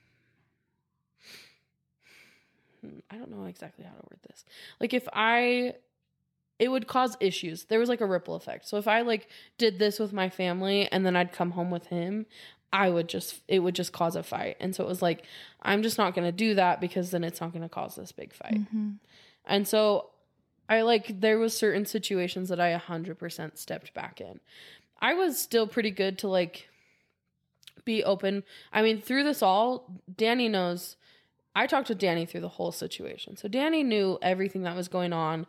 I don't know exactly how to word this. Like if I, it would cause issues. There was like a ripple effect. So if I like did this with my family and then I'd come home with him, I would just it would just cause a fight. And so it was like I'm just not going to do that because then it's not going to cause this big fight. Mm-hmm. And so i like there was certain situations that i 100% stepped back in i was still pretty good to like be open i mean through this all danny knows i talked to danny through the whole situation so danny knew everything that was going on